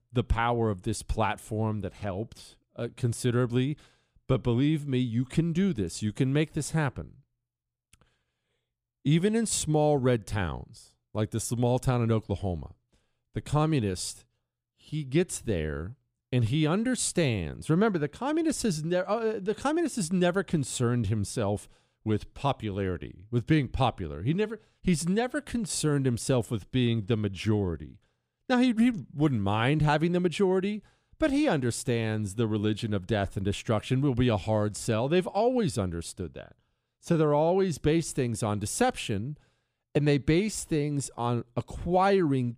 the power of this platform that helped uh, considerably but believe me you can do this you can make this happen even in small red towns. Like the small town in Oklahoma, the communist, he gets there and he understands. Remember, the communist has ne- uh, never concerned himself with popularity, with being popular. He never He's never concerned himself with being the majority. Now, he, he wouldn't mind having the majority, but he understands the religion of death and destruction will be a hard sell. They've always understood that. So they're always based things on deception. And they base things on acquiring